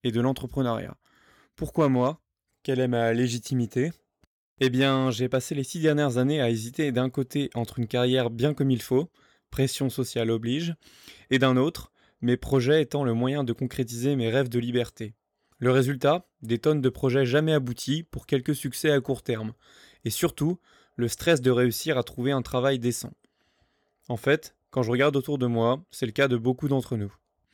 et de l'entrepreneuriat. Pourquoi moi Quelle est ma légitimité Eh bien, j'ai passé les six dernières années à hésiter d'un côté entre une carrière bien comme il faut, pression sociale oblige, et d'un autre, mes projets étant le moyen de concrétiser mes rêves de liberté. Le résultat, des tonnes de projets jamais aboutis pour quelques succès à court terme, et surtout, le stress de réussir à trouver un travail décent. En fait, quand je regarde autour de moi, c'est le cas de beaucoup d'entre nous.